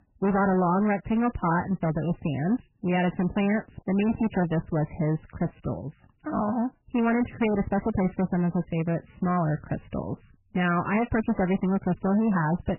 We bought a long rectangle pot and filled it with sand. We added some plants. The main feature of this was his crystals. Oh, uh-huh. he wanted to create a special place for some of his favorite smaller crystals. Now, I have purchased every single crystal he has, but